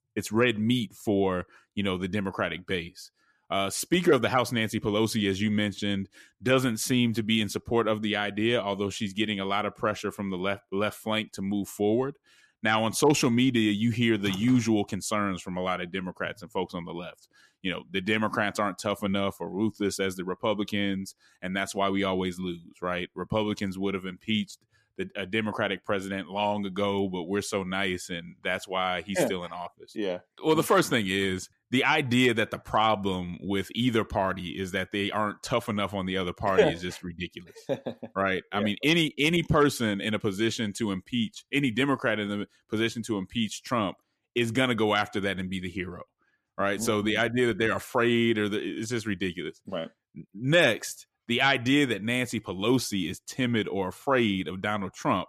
it's red meat for you know the democratic base uh speaker of the house nancy pelosi as you mentioned doesn't seem to be in support of the idea although she's getting a lot of pressure from the left left flank to move forward now on social media you hear the usual concerns from a lot of democrats and folks on the left you know the democrats aren't tough enough or ruthless as the republicans and that's why we always lose right republicans would have impeached the a democratic president long ago but we're so nice and that's why he's yeah. still in office yeah well the first thing is the idea that the problem with either party is that they aren't tough enough on the other party is just ridiculous right i yeah. mean any any person in a position to impeach any democrat in the position to impeach trump is going to go after that and be the hero right mm-hmm. so the idea that they are afraid or the, it's just ridiculous right next the idea that nancy pelosi is timid or afraid of donald